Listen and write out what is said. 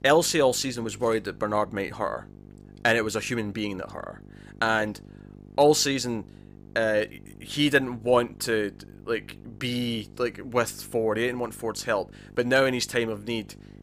Elsie all season was worried that Bernard might hurt her. And it was a human being that hurt her. And all season uh, he didn't want to like be like with Ford, he didn't want Ford's help. But now in his time of need,